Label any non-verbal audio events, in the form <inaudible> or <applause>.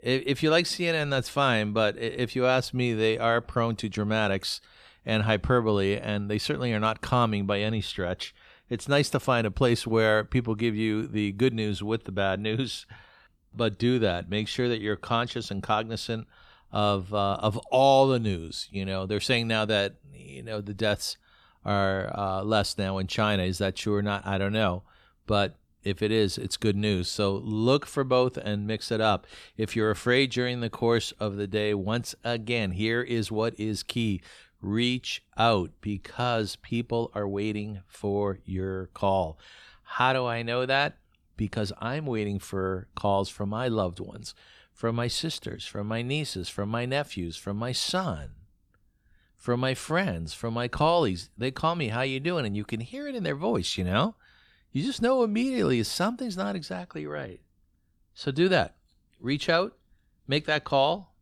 If, if you like CNN, that's fine. But if you ask me, they are prone to dramatics and hyperbole, and they certainly are not calming by any stretch. It's nice to find a place where people give you the good news with the bad news. <laughs> but do that make sure that you're conscious and cognizant of, uh, of all the news you know they're saying now that you know the deaths are uh, less now in china is that true or not i don't know but if it is it's good news so look for both and mix it up if you're afraid during the course of the day once again here is what is key reach out because people are waiting for your call how do i know that because i'm waiting for calls from my loved ones from my sisters from my nieces from my nephews from my son from my friends from my colleagues they call me how you doing and you can hear it in their voice you know you just know immediately something's not exactly right so do that reach out make that call